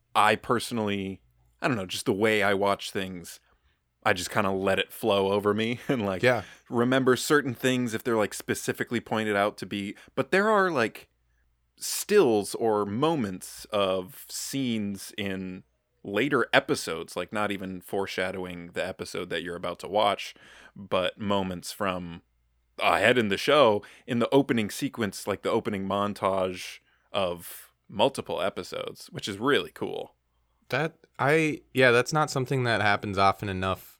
I personally, I don't know, just the way I watch things. I just kind of let it flow over me and like yeah. remember certain things if they're like specifically pointed out to be. But there are like stills or moments of scenes in later episodes, like not even foreshadowing the episode that you're about to watch, but moments from ahead in the show in the opening sequence, like the opening montage of multiple episodes, which is really cool that i yeah that's not something that happens often enough